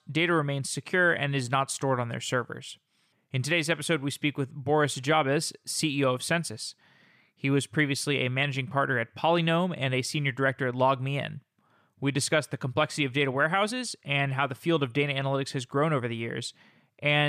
data remains secure and is not stored on their servers. In today's episode, we speak with Boris Jabez, CEO of Census. He was previously a managing partner at Polynome and a senior director at in. We discuss the complexity of data warehouses and how the field of data analytics has grown over the years